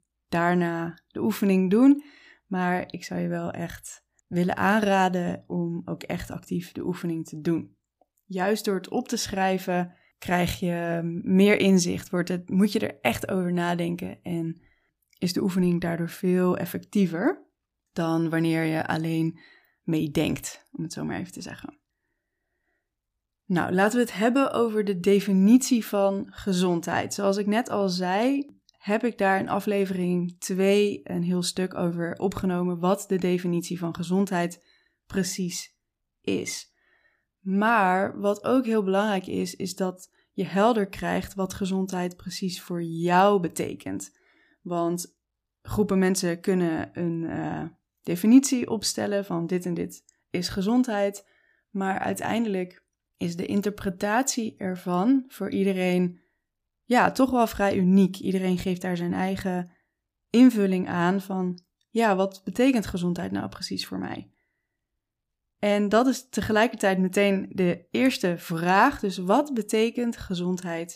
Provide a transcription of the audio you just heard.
daarna de oefening doen. Maar ik zou je wel echt willen aanraden om ook echt actief de oefening te doen. Juist door het op te schrijven krijg je meer inzicht. Wordt het, moet je er echt over nadenken? En is de oefening daardoor veel effectiever? Dan wanneer je alleen mee denkt, om het zo maar even te zeggen. Nou, laten we het hebben over de definitie van gezondheid. Zoals ik net al zei, heb ik daar in aflevering 2 een heel stuk over opgenomen. Wat de definitie van gezondheid precies is. Maar wat ook heel belangrijk is, is dat je helder krijgt wat gezondheid precies voor jou betekent. Want groepen mensen kunnen een. Uh, Definitie opstellen van dit en dit is gezondheid, maar uiteindelijk is de interpretatie ervan voor iedereen ja, toch wel vrij uniek. Iedereen geeft daar zijn eigen invulling aan van ja, wat betekent gezondheid nou precies voor mij? En dat is tegelijkertijd meteen de eerste vraag, dus wat betekent gezondheid